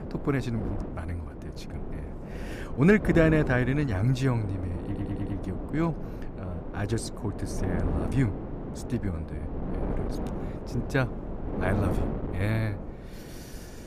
톡 보내시는 분 많은 것 같아요 지금 예. 오늘 그단의 다이리는 양지영님의 일기였고요 uh, I just called to say I love you 스티비 원더의 예, 노래였습니다 진짜 I love you 예.